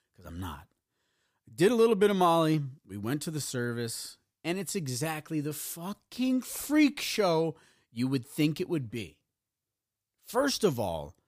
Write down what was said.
I'm not. I did a little bit of Molly. We went to the service, and it's exactly the fucking freak show you would think it would be. First of all,